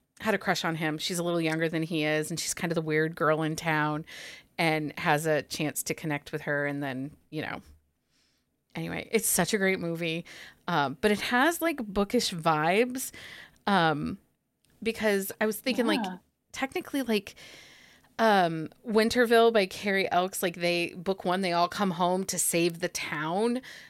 had a crush on him she's a little younger than he is and she's kind of the weird girl in town and has a chance to connect with her and then you know anyway it's such a great movie um, but it has like bookish vibes um because i was thinking yeah. like technically like um, Winterville by Carrie Elks. Like they book one, they all come home to save the town